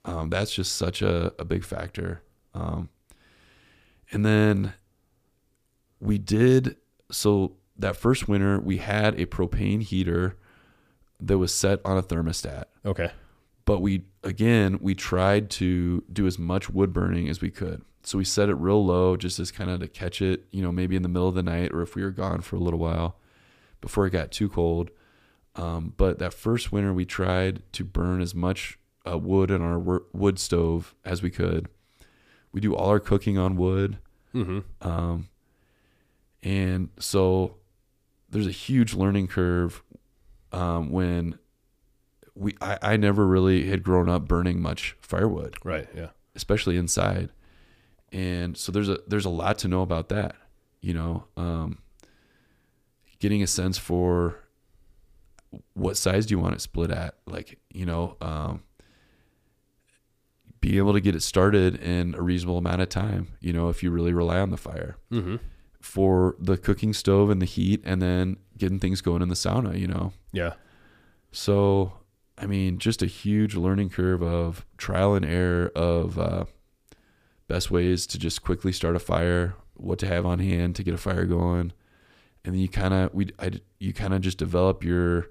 that's just such a, a big factor um, and then we did so that first winter we had a propane heater that was set on a thermostat. Okay. But we, again, we tried to do as much wood burning as we could. So we set it real low just as kind of to catch it, you know, maybe in the middle of the night or if we were gone for a little while before it got too cold. Um, but that first winter, we tried to burn as much uh, wood in our wor- wood stove as we could. We do all our cooking on wood. Mm-hmm. Um, and so there's a huge learning curve. Um when we I, I never really had grown up burning much firewood. Right. Yeah. Especially inside. And so there's a there's a lot to know about that, you know. Um getting a sense for what size do you want it split at, like, you know, um being able to get it started in a reasonable amount of time, you know, if you really rely on the fire. hmm for the cooking stove and the heat and then getting things going in the sauna, you know. Yeah. So, I mean, just a huge learning curve of trial and error of uh best ways to just quickly start a fire, what to have on hand to get a fire going. And then you kind of we I you kind of just develop your